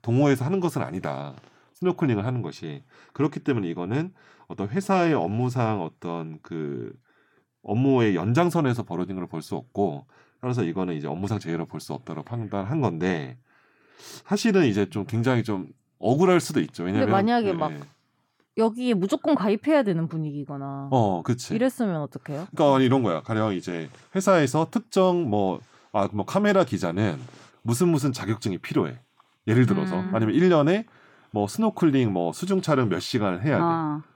동호회에서 하는 것은 아니다. 스노클링을 하는 것이 그렇기 때문에 이거는 어떤 회사의 업무상 어떤 그 업무의 연장선에서 벌어진 걸볼수 없고, 따라서 이거는 이제 업무상 제외로 볼수 없다고 판단한 건데 사실은 이제 좀 굉장히 좀 억울할 수도 있죠. 왜냐하면 만약에 그, 막 여기에 무조건 가입해야 되는 분위기거나. 어, 그치. 이랬으면 어떡해요? 그러니까 이런 거야. 가령 이제 회사에서 특정 뭐, 아, 뭐 카메라 기자는 무슨 무슨 자격증이 필요해. 예를 들어서. 음. 아니면 1년에 뭐 스노클링 뭐 수중 촬영 몇 시간을 해야 돼. 아.